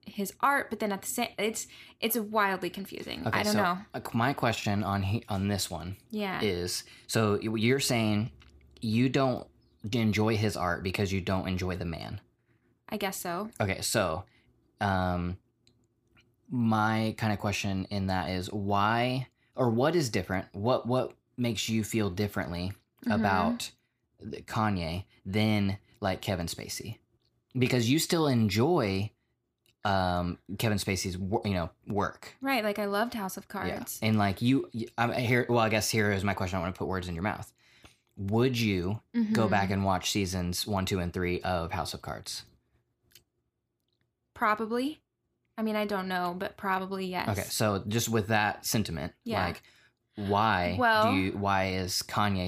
his art but then at the same it's it's wildly confusing okay, i don't so know my question on he on this one yeah is so you're saying you don't enjoy his art because you don't enjoy the man I guess so. Okay, so, um, my kind of question in that is why or what is different? What what makes you feel differently mm-hmm. about Kanye than like Kevin Spacey? Because you still enjoy um, Kevin Spacey's wor- you know work, right? Like I loved House of Cards, yeah. and like you I'm, here. Well, I guess here is my question. I want to put words in your mouth. Would you mm-hmm. go back and watch seasons one, two, and three of House of Cards? probably i mean i don't know but probably yes. okay so just with that sentiment yeah. like why well, do you, why is kanye